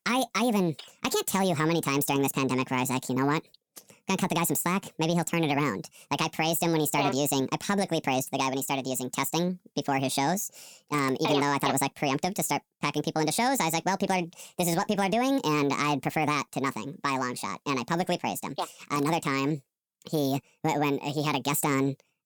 I I even I can't tell you how many times during this pandemic where I was like, you know what, I'm gonna cut the guy some slack. Maybe he'll turn it around. Like I praised him when he started yeah. using. I publicly praised the guy when he started using testing before his shows, um, even oh, yeah. though I thought yeah. it was like preemptive to start. Packing people into shows. I was like, well, people are, this is what people are doing. And I'd prefer that to nothing by a long shot. And I publicly praised him yeah. another time. He, when he had a guest on,